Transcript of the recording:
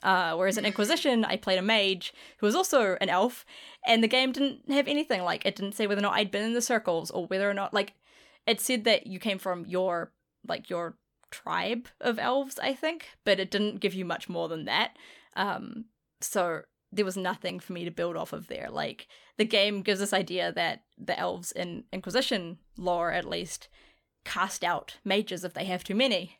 uh whereas in inquisition i played a mage who was also an elf and the game didn't have anything like it didn't say whether or not i'd been in the circles or whether or not like it said that you came from your like your tribe of elves, I think, but it didn't give you much more than that. Um so there was nothing for me to build off of there. Like the game gives this idea that the elves in Inquisition lore at least cast out mages if they have too many,